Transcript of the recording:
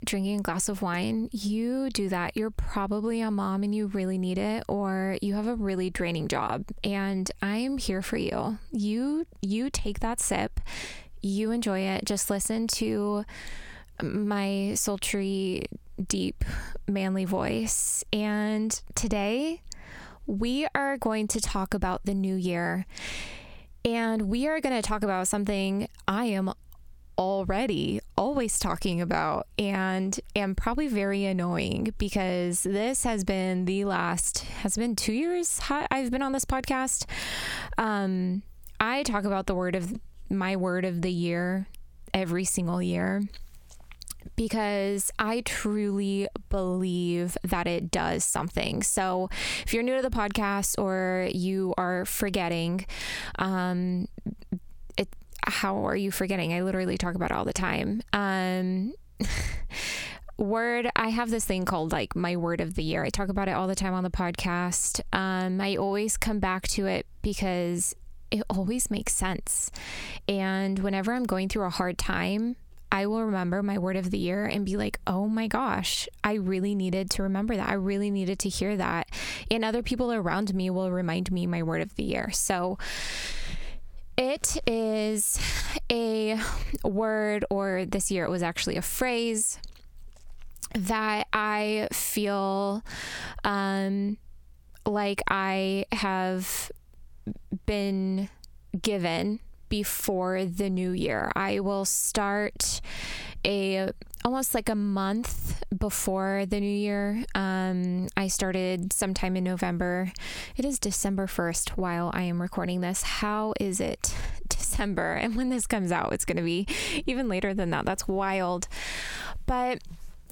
drinking a glass of wine, you do that. You're probably a mom and you really need it, or you have a really draining job, and I'm here for you. You you take that sip, you enjoy it, just listen to my sultry deep manly voice. And today we are going to talk about the new year. And we are going to talk about something I am already always talking about and am probably very annoying because this has been the last has been 2 years I've been on this podcast. Um I talk about the word of my word of the year every single year. Because I truly believe that it does something. So if you're new to the podcast or you are forgetting, um, it how are you forgetting? I literally talk about it all the time. Um, word, I have this thing called like my word of the year. I talk about it all the time on the podcast. Um, I always come back to it because it always makes sense. And whenever I'm going through a hard time, I will remember my word of the year and be like, oh my gosh, I really needed to remember that. I really needed to hear that. And other people around me will remind me my word of the year. So it is a word, or this year it was actually a phrase that I feel um, like I have been given. Before the new year, I will start a almost like a month before the new year. Um, I started sometime in November. It is December 1st while I am recording this. How is it December? And when this comes out, it's going to be even later than that. That's wild. But